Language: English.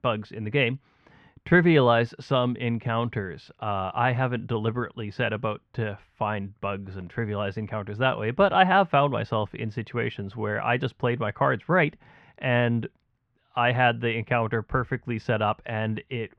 bugs in the game trivialize some encounters uh, i haven't deliberately set about to find bugs and trivialize encounters that way but i have found myself in situations where i just played my cards right and i had the encounter perfectly set up and it